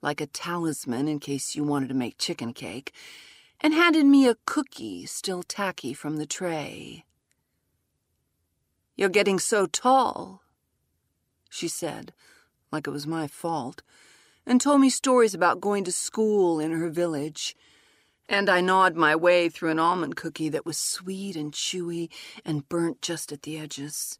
like a talisman in case you wanted to make chicken cake, and handed me a cookie still tacky from the tray. You're getting so tall, she said, like it was my fault, and told me stories about going to school in her village. And I gnawed my way through an almond cookie that was sweet and chewy and burnt just at the edges.